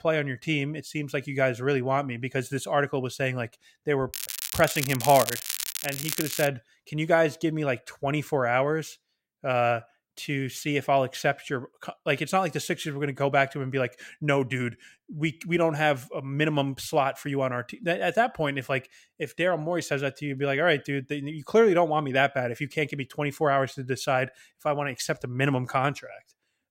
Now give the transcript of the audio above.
on your team. It seems like you guys really want me because this article was saying like they were pressing him hard, and he could have said, can you guys give me like 24 hours? Uh, to see if I'll accept your like it's not like the sixers were going to go back to him and be like no dude we we don't have a minimum slot for you on our team at that point if like if Daryl Morey says that to you you'd be like all right dude the, you clearly don't want me that bad if you can't give me 24 hours to decide if I want to accept a minimum contract